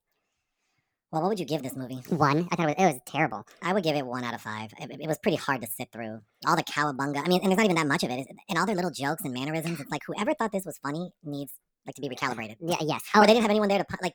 Well, what would you give this movie? One. I thought it was it was terrible. I would give it one out of five. It, it, it was pretty hard to sit through all the cowabunga. I mean, and there's not even that much of it, is, and all their little jokes and mannerisms. It's like whoever thought this was funny needs. Like to be recalibrated. Yeah. Yes. Oh. Or they didn't have anyone there to pu- like